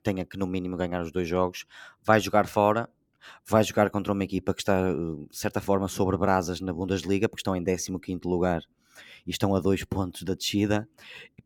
tenha que no mínimo ganhar os dois jogos vai jogar fora vai jogar contra uma equipa que está de certa forma sobre brasas na Bundesliga porque estão em 15º lugar e estão a dois pontos da descida, e,